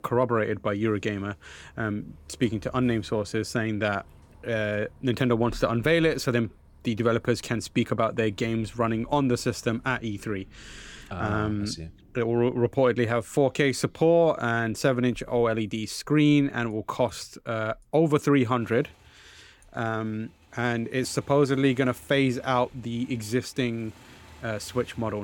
corroborated by Eurogamer, um, speaking to unnamed sources, saying that uh, Nintendo wants to unveil it. So then, the developers can speak about their games running on the system at e3 uh, um, it will re- reportedly have 4k support and 7 inch oled screen and will cost uh, over 300 um, and it's supposedly going to phase out the existing uh, Switch model,